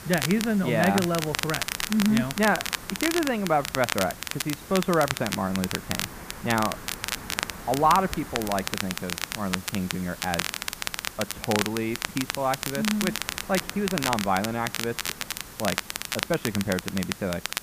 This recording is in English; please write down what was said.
Yeah, he's an yeah. Omega level threat, mm-hmm. you know? Now, here's the thing about Professor X, because he's supposed to represent Martin Luther King. Now, a lot of people like to think of Martin Luther King Jr. as a totally peaceful activist, mm-hmm. which, like, he was a nonviolent activist, like, especially compared to maybe say like